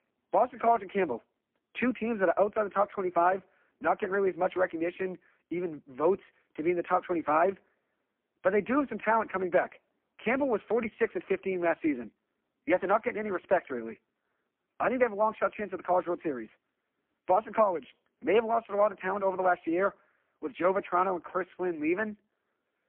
Boston College and Campbell, two teams that are outside the top 25, not getting really as much recognition, even votes to be in the top 25. But they do have some talent coming back. Campbell was 46 and 15 last season, yet they're not getting any respect really. I think they have a long shot chance at the College World Series. Boston College may have lost a lot of talent over the last year with Joe Vitrano and Chris Flynn leaving,